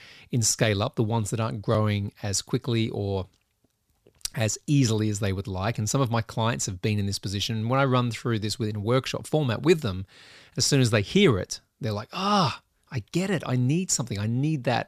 in scale up, the ones that aren't growing as quickly or as easily as they would like, and some of my clients have been in this position, and when I run through this within a workshop format with them, as soon as they hear it, they're like, "Ah, oh, I get it. I need something. I need that,